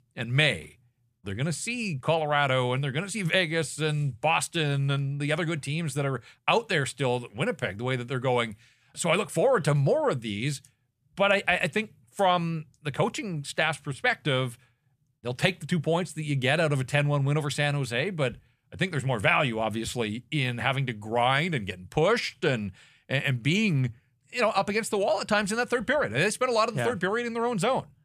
and May. They're going to see Colorado and they're going to see Vegas and Boston and the other good teams that are out there still. Winnipeg, the way that they're going, so I look forward to more of these. But I, I think from the coaching staff's perspective, they'll take the two points that you get out of a 10-1 win over San Jose. But I think there's more value, obviously, in having to grind and getting pushed and and being you know up against the wall at times in that third period and they spent a lot of the yeah. third period in their own zone